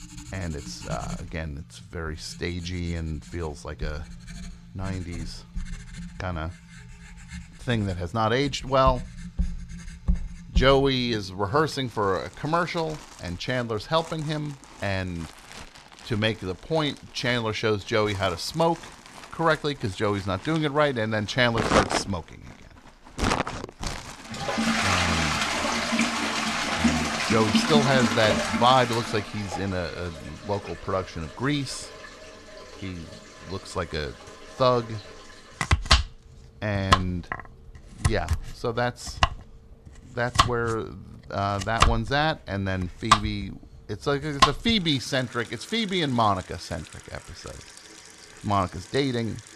And it's uh, again, it's very stagey and feels like a '90s kind of thing that has not aged well joey is rehearsing for a commercial and chandler's helping him and to make the point chandler shows joey how to smoke correctly because joey's not doing it right and then chandler starts smoking again and and joey still has that vibe it looks like he's in a, a local production of grease he looks like a thug and yeah so that's that's where uh, that one's at and then phoebe it's like it's a phoebe centric it's phoebe and monica centric episode cuz monica's dating